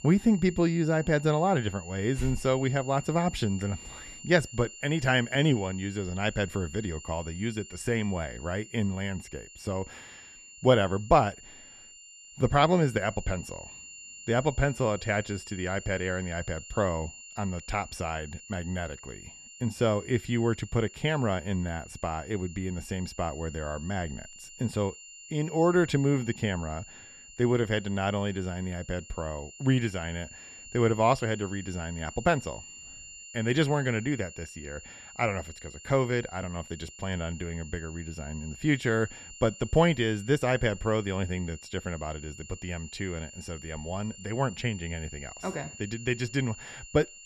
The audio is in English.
"We think people use iPads in a lot of different ways, and so we have lots of options." And I'm like. Yes, but anytime anyone uses an iPad for a video call, they use it the same way, right? In landscape. So, whatever. But the problem is the Apple Pencil. The Apple Pencil attaches to the iPad Air and the iPad Pro on the top side magnetically. And so, if you were to put a camera in that spot, it would be in the same spot where there are magnets. And so, in order to move the camera, they would have had to not only design the iPad Pro, redesign it, they would have also had to redesign the Apple Pencil and they just weren't going to do that this year. i don't know if it's because of covid. i don't know if they just planned on doing a bigger redesign in the future. but the point is, this ipad pro, the only thing that's different about it is they put the m2 in it instead of the m1. they weren't changing anything else. okay, they, did, they just didn't. but